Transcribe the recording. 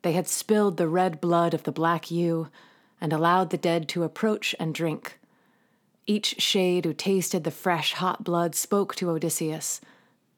they had spilled the red blood of the black ewe and allowed the dead to approach and drink. Each shade who tasted the fresh, hot blood spoke to Odysseus,